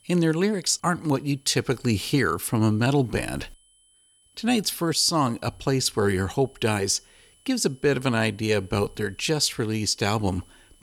and their lyrics aren't what you typically hear from a metal band. Tonight's first song, A Place Where Your Hope Dies, gives a bit of an idea about their just released album,